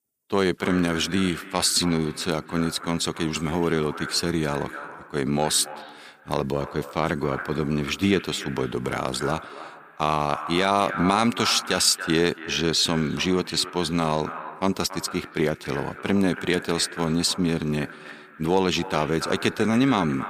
To je pre mňa vždy fascinujúce. A konec konco, keď už sme hovorili o tých seriáloch, ako je Most, alebo ako je Fargo a podobne. Vždy je to súboj dobrá a zla. A ja mám to šťastie, že som v živote spoznal fantastických priateľov. A pre mňa je priateľstvo nesmierne dôležitá vec. Aj keď teda nemám,